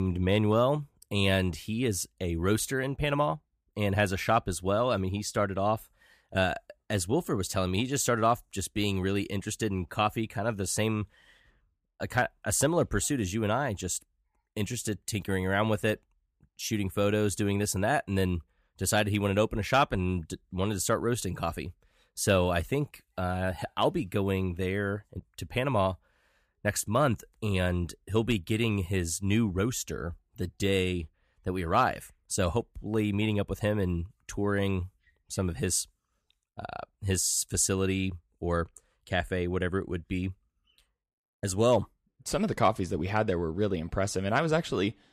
Manuel, and he is a roaster in Panama and has a shop as well i mean he started off uh, as wilfer was telling me he just started off just being really interested in coffee kind of the same a, a similar pursuit as you and i just interested tinkering around with it shooting photos doing this and that and then decided he wanted to open a shop and wanted to start roasting coffee so i think uh, i'll be going there to panama next month and he'll be getting his new roaster the day that we arrive. So hopefully meeting up with him and touring some of his uh his facility or cafe whatever it would be as well. Some of the coffees that we had there were really impressive and I was actually